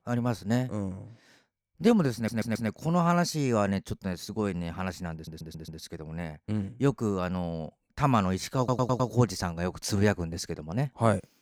。ありますね。うん、でもですねこの話はねちょっとねすごいね話なんですけどもね、うん、よく玉の,の石川浩二さんがよくつぶやくんですけどもね